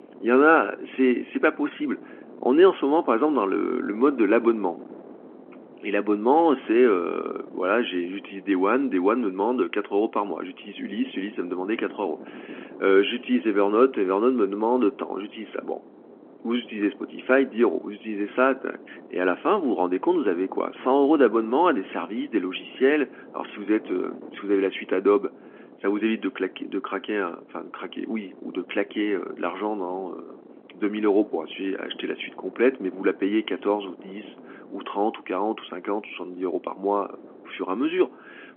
il y en a, c'est, c'est pas possible. On est en ce moment par exemple dans le, le mode de l'abonnement. Et l'abonnement c'est, euh, voilà, j'ai, j'utilise des One, Day One me demande 4 euros par mois. J'utilise Ulysse, Ulysse va me demander 4 euros. J'utilise Evernote, Evernote me demande de tant, j'utilise ça, bon. Vous utilisez Spotify, dire, vous utilisez ça, et à la fin, vous vous rendez compte, vous avez quoi? 100 euros d'abonnement à des services, des logiciels. Alors, si vous êtes, euh, si vous avez la suite Adobe, ça vous évite de claquer, de craquer, hein, enfin, de craquer, oui, ou de claquer euh, de l'argent dans, euh, 2000 euros pour assurer, acheter la suite complète, mais vous la payez 14, ou 10, ou 30, ou 40, ou 50, ou 70 euros par mois, euh, au fur et à mesure.